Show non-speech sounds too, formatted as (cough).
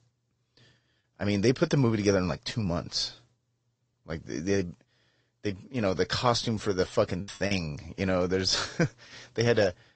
I mean, they put the movie together in like two months. Like, they, they, they you know, the costume for the fucking thing, you know, there's, (laughs) they had to,